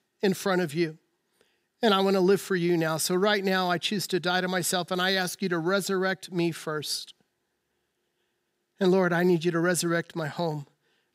in front of you. And I want to live for you now. So, right now, I choose to die to myself and I ask you to resurrect me first. And Lord, I need you to resurrect my home